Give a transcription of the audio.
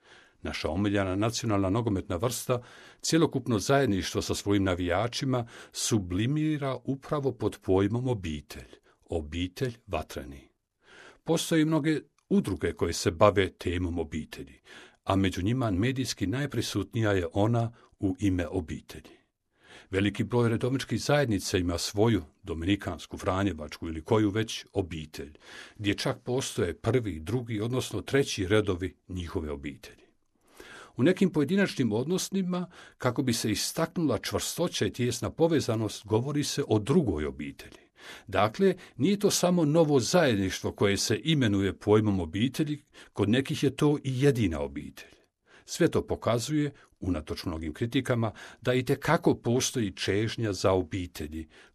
Naša omiljana nacionalna nogometna vrsta cijelokupno zajedništvo sa svojim navijačima sublimira upravo pod pojmom obitelj, obitelj vatreni. Postoji mnoge udruge koje se bave temom obitelji, a među njima medijski najprisutnija je ona u ime obitelji. Veliki broj redomičkih zajednica ima svoju dominikansku, franjevačku ili koju već obitelj, gdje čak postoje prvi, drugi, odnosno treći redovi njihove obitelji. U nekim pojedinačnim odnosnima, kako bi se istaknula čvrstoća i tjesna povezanost, govori se o drugoj obitelji. Dakle, nije to samo novo zajedništvo koje se imenuje pojmom obitelji, kod nekih je to i jedina obitelj. Sve to pokazuje, unatoč mnogim kritikama, da i kako postoji čežnja za obitelji,